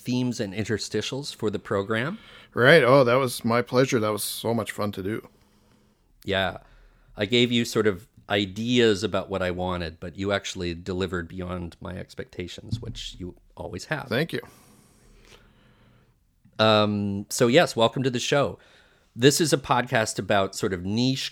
themes and interstitials for the program. Right. Oh, that was my pleasure. That was so much fun to do. Yeah. I gave you sort of ideas about what I wanted, but you actually delivered beyond my expectations, which you always have. Thank you. Um so yes, welcome to the show. This is a podcast about sort of niche